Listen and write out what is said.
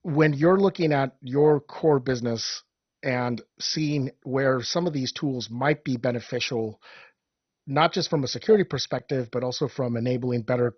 When you're looking at your core business and seeing where some of these tools might be beneficial, not just from a security perspective, but also from enabling better